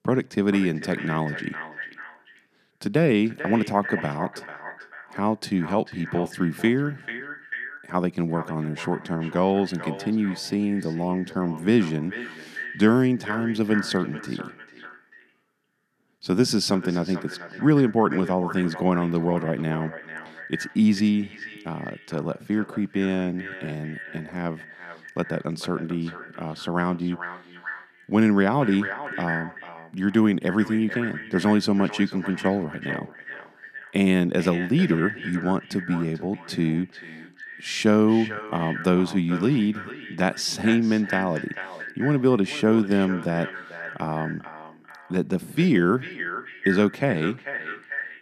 productivity, and technology. Today, I want to talk about how to help people through fear, how they can work on their short term goals and continue seeing the long term vision during times of uncertainty. So, this is something I think that's really important with all the things going on in the world right now. It's easy. Uh, to let fear creep in and and have let that uncertainty uh, surround you. When in reality, um, you're doing everything you can. There's only so much you can control right now. And as a leader, you want to be able to show um, those who you lead that same mentality. You want to be able to show them that um, that the fear is okay.